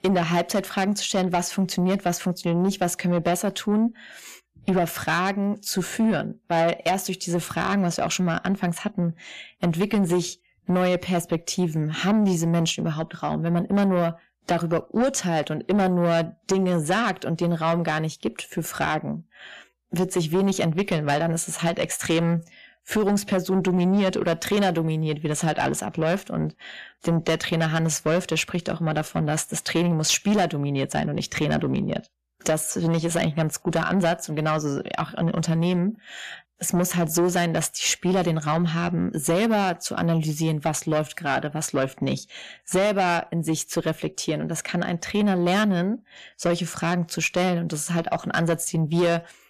in der Halbzeit Fragen zu stellen, was funktioniert, was funktioniert nicht, was können wir besser tun, über Fragen zu führen. Weil erst durch diese Fragen, was wir auch schon mal anfangs hatten, entwickeln sich neue Perspektiven. Haben diese Menschen überhaupt Raum? Wenn man immer nur darüber urteilt und immer nur Dinge sagt und den Raum gar nicht gibt für Fragen, wird sich wenig entwickeln, weil dann ist es halt extrem, Führungsperson dominiert oder Trainer dominiert, wie das halt alles abläuft. Und der Trainer Hannes Wolf, der spricht auch immer davon, dass das Training muss Spieler dominiert sein und nicht Trainer dominiert. Das finde ich ist eigentlich ein ganz guter Ansatz und genauso auch in Unternehmen. Es muss halt so sein, dass die Spieler den Raum haben, selber zu analysieren, was läuft gerade, was läuft nicht, selber in sich zu reflektieren. Und das kann ein Trainer lernen, solche Fragen zu stellen. Und das ist halt auch ein Ansatz, den wir